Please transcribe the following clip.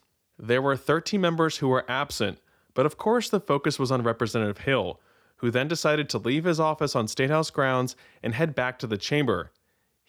There were 13 members who were absent, but of course, the focus was on Representative Hill, who then decided to leave his office on State House grounds and head back to the chamber.